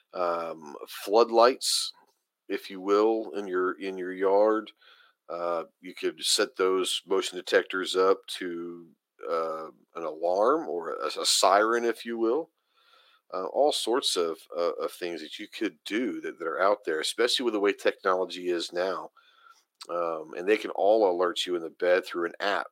um, floodlights, if you will in your in your yard. Uh, you could set those motion detectors up to uh, an alarm or a, a siren if you will. Uh, all sorts of, uh, of things that you could do that, that are out there, especially with the way technology is now. Um, and they can all alert you in the bed through an